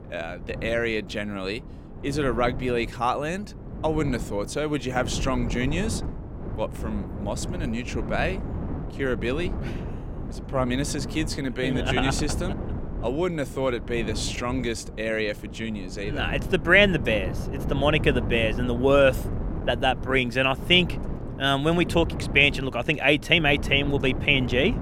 uh, the area generally is it a rugby league heartland? I wouldn't have thought so. Would you have strong juniors? What, from Mossman and Neutral Bay? Cura Billy? Is the Prime Minister's kids going to be in the junior system? I wouldn't have thought it'd be the strongest area for juniors either. No, nah, it's the brand, the Bears. It's the moniker, the Bears, and the worth that that brings. And I think um, when we talk expansion, look, I think team 18 will be PNG,